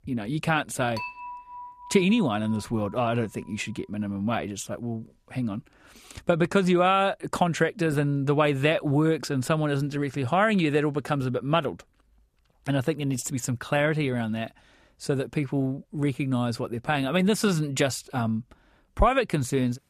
You know, you can't say. To anyone in this world, oh, I don't think you should get minimum wage. It's like, well, hang on. But because you are contractors and the way that works and someone isn't directly hiring you, that all becomes a bit muddled. And I think there needs to be some clarity around that so that people recognize what they're paying. I mean, this isn't just um, private concerns.